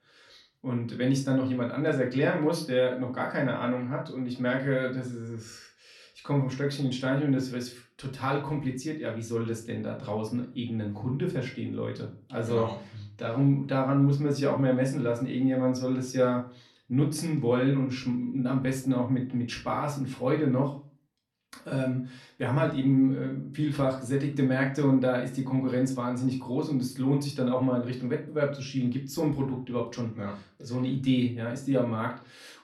Und wenn ich es dann noch jemand anders erklären muss, der noch gar keine Ahnung hat und ich merke, dass es, ich komme vom Stöckchen in den Steinchen und das ist total kompliziert. Ja, wie soll das denn da draußen irgendeinen Kunde verstehen, Leute? Also, genau. darum, daran muss man sich auch mehr messen lassen. Irgendjemand soll das ja nutzen wollen und, sch- und am besten auch mit, mit Spaß und Freude noch. Wir haben halt eben vielfach gesättigte Märkte und da ist die Konkurrenz wahnsinnig groß und es lohnt sich dann auch mal in Richtung Wettbewerb zu schielen. Gibt es so ein Produkt überhaupt schon? Ja. So eine Idee, ja, ist die am Markt?